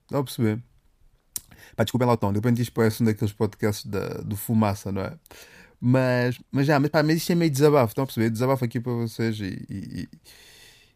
dá a perceber pá, desculpem lá o tom, de repente isto parece um daqueles podcasts da, do Fumaça, não é? Mas, mas já, mas, pá, mas isto é meio desabafo, estão a perceber? Desabafo aqui para vocês e... e,